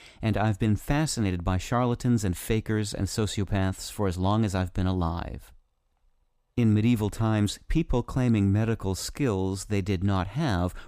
and I've been fascinated by charlatans and fakers and sociopaths for as long as I've been alive in medieval times people claiming medical skills they did not have